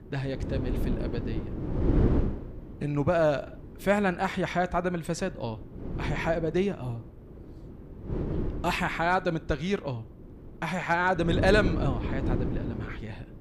ده هيكتمل في الابديه انه بقى فعلا احيا حياه عدم الفساد اه احيا حياه ابديه اه احيا حياه عدم التغيير اه احيا حياه عدم الالم اه حياه عدم الالم احياها